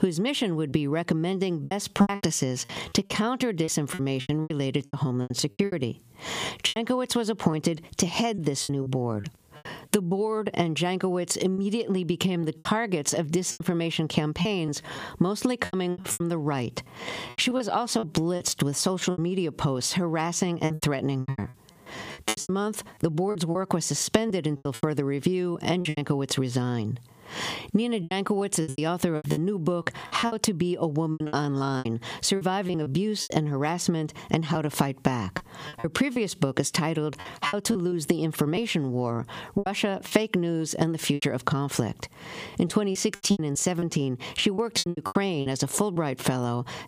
mission would be recommending best practices to counter disinformation related to Homeland Security. Jankowicz was appointed to head this new board. The board and Jankowicz immediately became the targets of disinformation campaigns, mostly coming from the right. She was also blitzed with social media posts harassing and threatening her this month the board's work was suspended until further review and jankowitz resigned nina jankowitz is the author of the new book how to be a woman online surviving abuse and harassment and how to fight back her previous book is titled how to lose the information war russia fake news and the future of conflict in 2016 and 17, she worked in Ukraine as a Fulbright fellow,